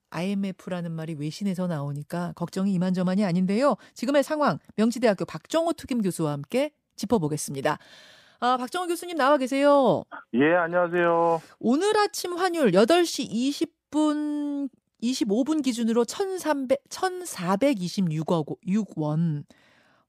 IMF라는 말이 외신에서 나오니까 걱정이 이만저만이 아닌데요. 지금의 상황 명지대학교 박정호 특임 교수와 함께 짚어보겠습니다. 아, 박정호 교수님 나와 계세요. 예, 안녕하세요. 오늘 아침 환율 8시 20분 25분 기준으로 1,300 1 4 2 6 6원